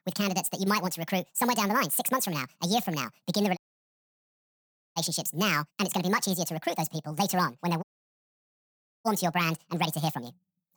with candidates that you might want to recruit somewhere down the line, six months from now, a year from now. Begin the relationships now, and it's going to be much easier to recruit those people later on when they're warm to your brand and ready to hear from you.